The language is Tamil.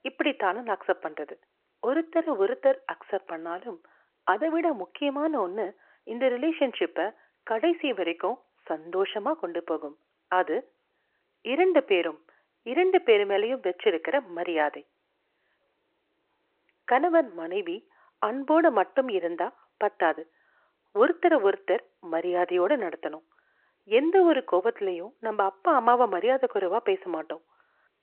இப்படித்தானு அக்செப்ட் பண்ணுறது ஒருத்தரை ஒருத்தர் அக்செப்ட் பண்ணாலும் அதை விட முக்கியமான ஒன்று இந்த ரிலேஷன்ஷிப்பை கடைசி வரைக்கும் சந்தோஷமா கொண்டு போகும் அது இரண்டு பேரும் இரண்டு பேர் மேலேயும் வச்சிருக்கிற மரியாதை கணவன் மனைவி அன்போடு மட்டும் இருந்தா பத்தாது ஒருத்தர ஒருத்தர் மரியாதையோடு நடத்தணும் எந்த ஒரு கோபத்திலையும் நம்ம அப்பா அம்மாவ மரியாதை குறைவாக பேச மாட்டோம்